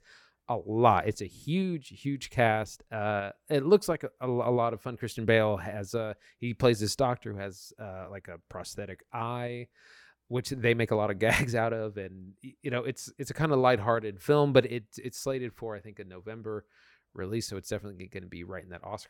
a lot. It's a huge, huge cast. Uh, it looks like a, a, a lot of fun. Christian Bale has, uh, he plays this doctor who has uh, like a prosthetic eye. Which they make a lot of gags out of, and you know, it's it's a kind of lighthearted film, but it it's slated for I think a November release, so it's definitely going to be right in that